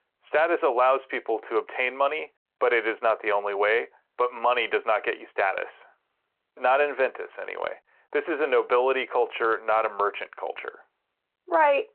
Status allows people to obtain money, but it is not the only way. But money does not get you status. Not in Ventus, anyway. This is a nobility culture, not a merchant culture. Right.